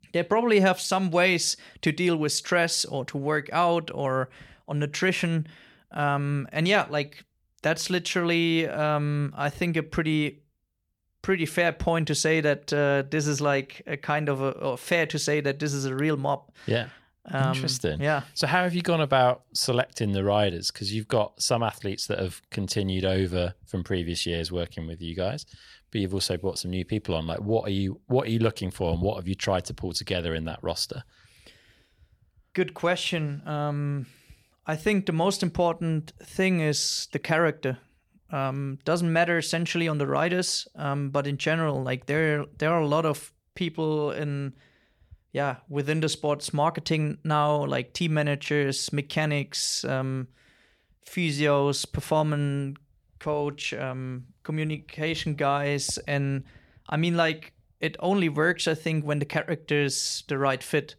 they probably have some ways to deal with stress or to work out or on nutrition um, and yeah like that's literally um, i think a pretty pretty fair point to say that uh, this is like a kind of a or fair to say that this is a real mob yeah um, interesting yeah so how have you gone about selecting the riders because you've got some athletes that have continued over from previous years working with you guys but you've also brought some new people on like what are you what are you looking for and what have you tried to pull together in that roster good question um i think the most important thing is the character um, doesn't matter essentially on the riders, um, but in general, like there, there are a lot of people in, yeah, within the sports marketing now, like team managers, mechanics, um, physios, performance coach, um, communication guys, and I mean, like it only works, I think, when the character is the right fit.